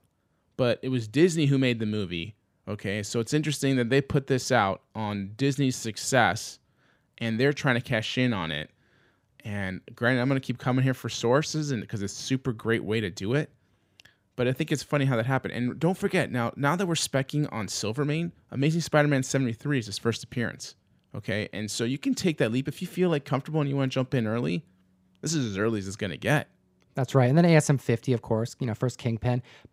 but it was Disney who made the movie. Okay, so it's interesting that they put this out on Disney's success, and they're trying to cash in on it. And granted, I'm gonna keep coming here for sources, and because it's a super great way to do it. But I think it's funny how that happened. And don't forget now, now that we're specking on Silvermane, Amazing Spider-Man seventy-three is his first appearance. Okay, and so you can take that leap if you feel like comfortable and you want to jump in early. This is as early as it's gonna get. That's right. And then ASM 50, of course, you know, first kingpin.